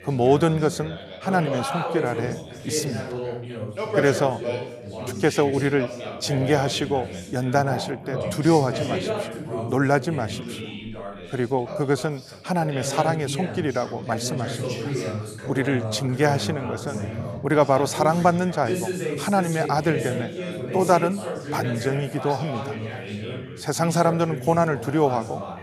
그 모든 것은 하나님의 손길 아래 있습니다. 그래서 주께서 우리를 징계하시고 연단하실 때 두려워하지 마십시오. 놀라지 마십시오. 그리고 그것은 하나님의 사랑의 손길이라고 말씀하십니다. 우리를 징계하시는 것은 우리가 바로 사랑받는 자이고 하나님의 아들됨에 또 다른... 반정이 기도합니다. 세상 사람들은 고난을 두려워하고